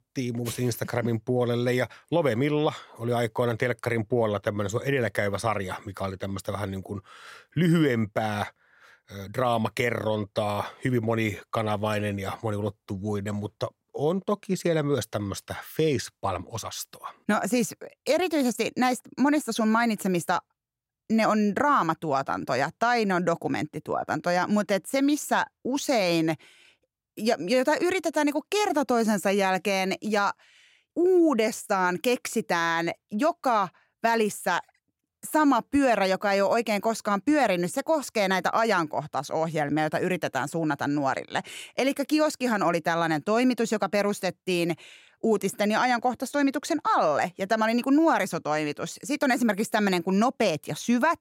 muun Instagramin puolelle ja Lovemilla oli aikoinaan telkkarin puolella tämmöinen sun edelläkäyvä sarja, mikä oli tämmöistä vähän niin kuin lyhyempää äh, draamakerrontaa, hyvin monikanavainen ja moniulottuvuinen, mutta – on toki siellä myös tämmöistä facepalm-osastoa. No siis erityisesti näistä monista sun mainitsemista, ne on draamatuotantoja tai ne on dokumenttituotantoja, mutta et se missä usein, ja, jota yritetään niin kerta toisensa jälkeen ja uudestaan keksitään joka välissä, sama pyörä, joka ei ole oikein koskaan pyörinyt, se koskee näitä ajankohtaisohjelmia, joita yritetään suunnata nuorille. Eli kioskihan oli tällainen toimitus, joka perustettiin uutisten ja ajankohtaistoimituksen alle. Ja tämä oli niin kuin nuorisotoimitus. Sitten on esimerkiksi tämmöinen kuin Nopeet ja